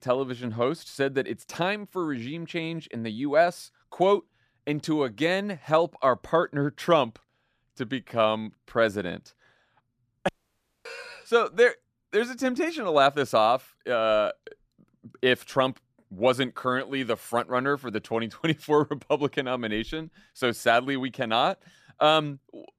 television host said that it's time for regime change in the u s quote and to again help our partner Trump to become president so there there's a temptation to laugh this off uh, if Trump wasn't currently the frontrunner for the 2024 Republican nomination. So sadly, we cannot. Um,